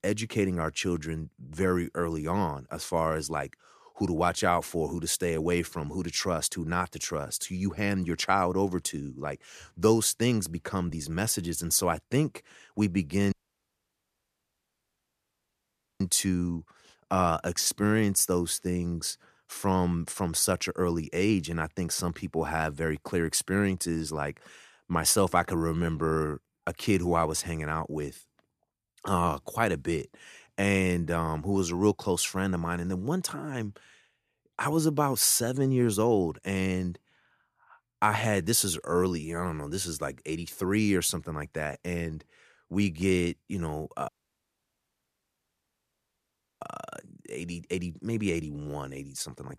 educating our children very early on as far as like who to watch out for? Who to stay away from? Who to trust? Who not to trust? Who you hand your child over to? Like those things become these messages, and so I think we begin to uh, experience those things from from such an early age. And I think some people have very clear experiences. Like myself, I can remember a kid who I was hanging out with uh, quite a bit, and um, who was a real close friend of mine. And then one time i was about seven years old and i had this is early i don't know this is like 83 or something like that and we get you know uh 80, 80 maybe 81 80 something